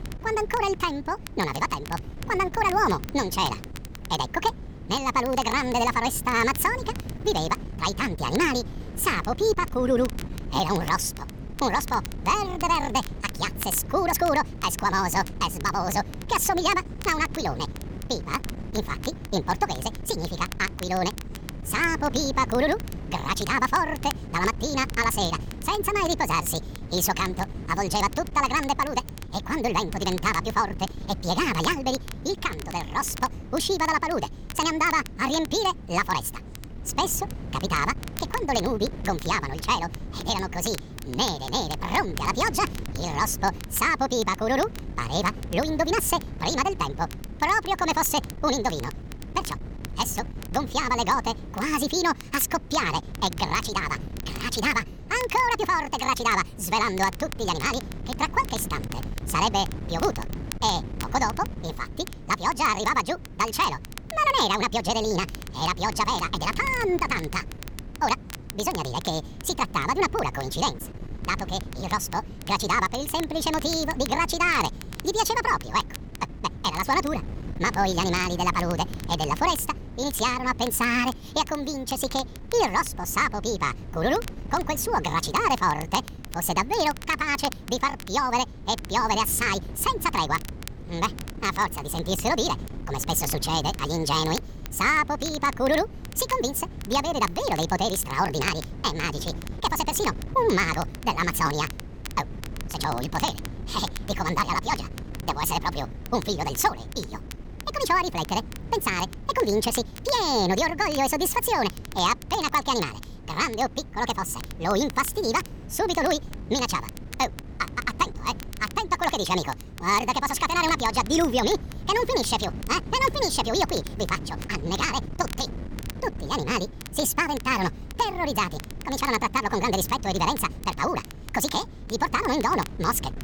quando ancora il tempo non aveva tempo, quando ancora l'uomo non c'era. Ed ecco che nella palude grande della foresta amazzonica viveva tra i tanti animali sapo pipa cururu. Era un rospo, un rospo verde verde a chiazze scuro scuro e squamoso e sbavoso che assomigliava a un aquilone pipa infatti in portoghese significa aquilone sapo pipa cururu gracidava forte dalla mattina alla sera senza mai riposarsi il suo canto avvolgeva tutta la grande palude e quando il vento diventava più forte e piegava gli alberi il canto del rospo usciva dalla palude se ne andava a riempire la foresta spesso capitava che quando le nubi gonfiavano il cielo ed erano così nere nere pronte alla pioggia il rospo sapo pipa cururu pareva lo indovinasse prima del tempo, proprio come fosse un indovino. Perciò, esso gonfiava le gote quasi fino a scoppiare e gracidava, gracidava, ancora più forte gracidava, svelando a tutti gli animali che tra qualche istante sarebbe piovuto. E poco dopo, infatti, la pioggia arrivava giù dal cielo. Ma non era una pioggerellina, era pioggia vera, ed era tanta tanta. Ora, bisogna dire che si trattava di una pura coincidenza, dato che il rospo gracidava per il semplice motivo di gracidare. Gli piaceva proprio, ecco. Eh, beh, era la sua natura. Ma poi gli animali della palude e della foresta iniziarono a pensare e a convincersi che il rospo Sapo Pipa Cururu, con quel suo gracidare forte, fosse davvero capace di far piovere e piovere assai senza tregua. Beh, a forza di sentirselo dire, come spesso succede agli ingenui, Sapo Pipa Cururu si convinse di avere davvero dei poteri straordinari e magici, che fosse persino un mago dell'Amazzonia. Oh, se ho il potere eh, di comandare alla pioggia. Devo essere proprio un figlio del Sole, Io. E cominciò a riflettere, pensare e convincersi: pieno di orgoglio e soddisfazione. E appena qualche animale grande o piccolo che fosse lo infastidiva subito lui minacciava oh a- a- attento eh? attento a quello che dice amico guarda che posso scatenare una pioggia diluvio mi che non finisce più eh e non finisce più io qui vi faccio annegare tutti tutti gli animali si spaventarono terrorizzati cominciarono a trattarlo con grande rispetto e riverenza per paura, così che gli portarono in dono mosche,